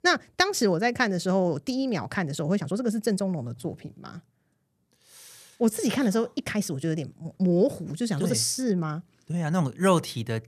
那当时我在看的时候，第一秒看的时候，我会想说，这个是郑中龙的作品吗？我自己看的时候，一开始我就有点模糊，就想说这是吗？对啊，那种肉体的